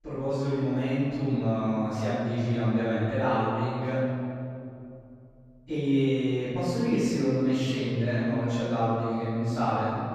proposito di momentum uh, si avvicina ovviamente l'alving e posso dire che secondo me scende, ma che c'è l'alving e non sale,